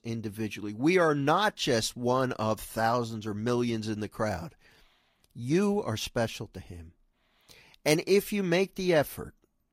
individually. We are not just one of thousands or millions in the crowd. You are special to him. And if you make the effort,